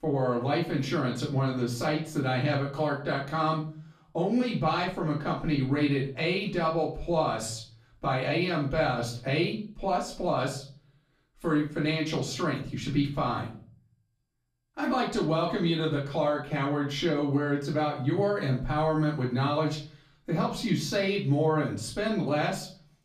life insurance at one of the sites that i have at clark.com only buy from a company rated a double plus by am best a plus plus for financial strength you should be fine I'd like to welcome you to the Clark Howard Show, where it's about your empowerment with knowledge that helps you save more and spend less